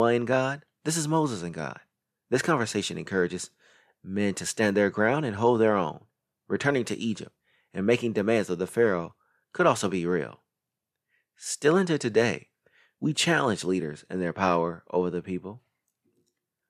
and God, this is Moses and God. This conversation encourages men to stand their ground and hold their own, returning to Egypt. And making demands of the Pharaoh could also be real. Still, into today, we challenge leaders and their power over the people.